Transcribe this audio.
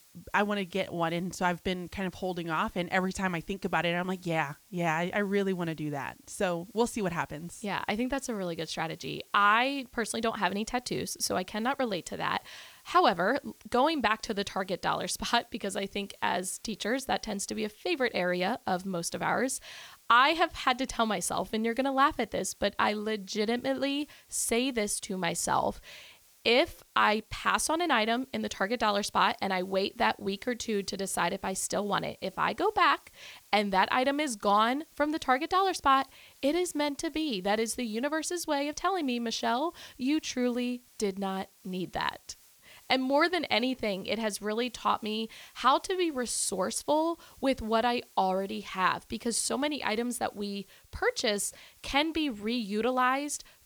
I want to get one. And so I've been kind of holding off. And every time I think about it, I'm like, yeah, yeah, I, I really want to do that. So we'll see what happens. Yeah, I think that's a really good strategy. I personally don't have any tattoos, so I cannot relate to that. However, going back to the target dollar spot, because I think as teachers, that tends to be a favorite area of most of ours, I have had to tell myself, and you're going to laugh at this, but I legitimately say this to myself. If I pass on an item in the target dollar spot and I wait that week or two to decide if I still want it, if I go back and that item is gone from the target dollar spot, it is meant to be. That is the universe's way of telling me, Michelle, you truly did not need that. And more than anything, it has really taught me how to be resourceful with what I already have because so many items that we purchase can be reutilized